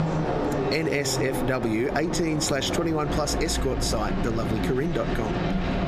NSFW18-21 plus escort site, thelovelycorinne.com,